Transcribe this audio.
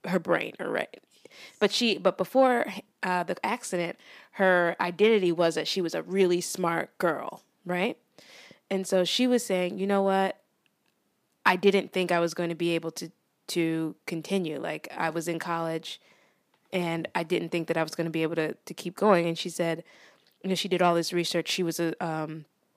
her brain or right? But she, but before uh, the accident, her identity was that she was a really smart girl, right? And so she was saying, you know what? I didn't think I was going to be able to to continue. Like I was in college, and I didn't think that I was going to be able to to keep going. And she said, you know, she did all this research. She was a um,